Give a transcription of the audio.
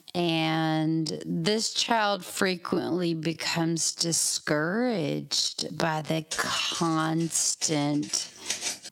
and this child frequently becomes discouraged by the constant